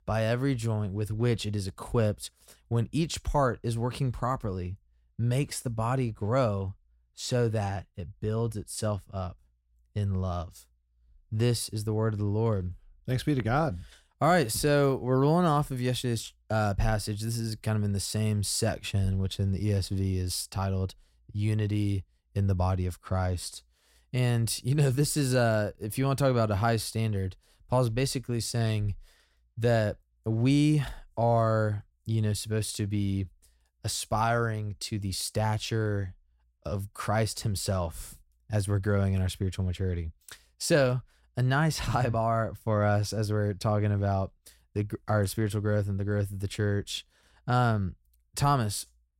by every joint with which it is equipped, when each part is working properly, makes the body grow so that it builds itself up in love. This is the word of the Lord. Thanks be to God. All right, so we're rolling off of yesterday's uh, passage. This is kind of in the same section, which in the ESV is titled Unity in the Body of Christ and you know this is uh if you want to talk about a high standard paul's basically saying that we are you know supposed to be aspiring to the stature of christ himself as we're growing in our spiritual maturity so a nice high bar for us as we're talking about the, our spiritual growth and the growth of the church um thomas